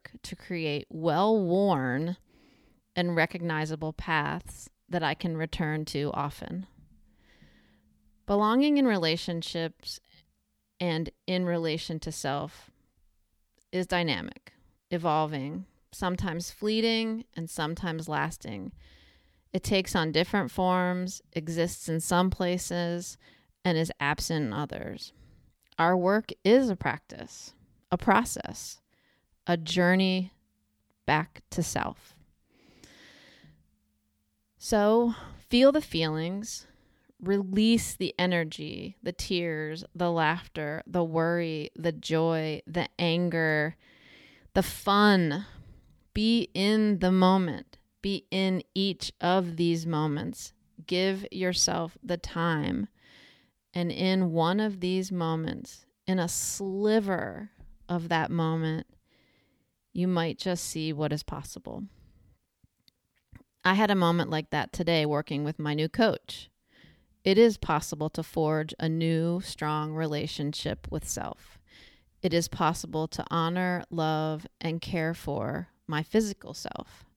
to create well worn and recognizable paths that I can return to often. Belonging in relationships and in relation to self is dynamic, evolving, sometimes fleeting, and sometimes lasting. It takes on different forms, exists in some places, and is absent in others. Our work is a practice, a process, a journey back to self. So feel the feelings, release the energy, the tears, the laughter, the worry, the joy, the anger, the fun. Be in the moment. Be in each of these moments. Give yourself the time. And in one of these moments, in a sliver of that moment, you might just see what is possible. I had a moment like that today working with my new coach. It is possible to forge a new, strong relationship with self, it is possible to honor, love, and care for my physical self.